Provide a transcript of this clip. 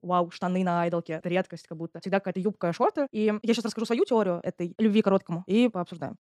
Вау, штаны на айдолке. Это редкость как будто. Всегда какая-то юбка, шорты. И я сейчас расскажу свою теорию этой любви короткому и пообсуждаем.